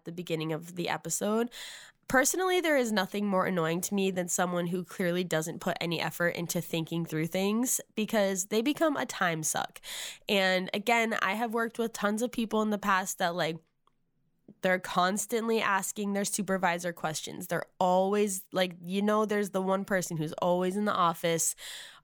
the beginning of the episode personally there is nothing more annoying to me than someone who clearly doesn't put any effort into thinking through things because they become a time suck and again i have worked with tons of people in the past that like they're constantly asking their supervisor questions they're always like you know there's the one person who's always in the office